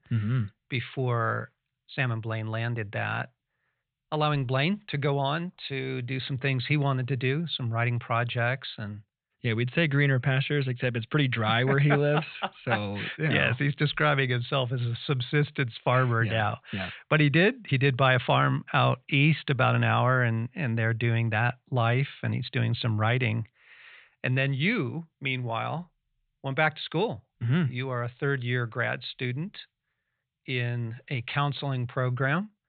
mm-hmm. before Sam and Blaine landed that, allowing Blaine to go on to do some things he wanted to do, some writing projects and yeah, we'd say greener pastures, except it's pretty dry where he lives. So you know. yes, he's describing himself as a subsistence farmer yeah, now. Yeah. but he did he did buy a farm out east, about an hour, and and they're doing that life, and he's doing some writing, and then you, meanwhile, went back to school. Mm-hmm. You are a third year grad student in a counseling program.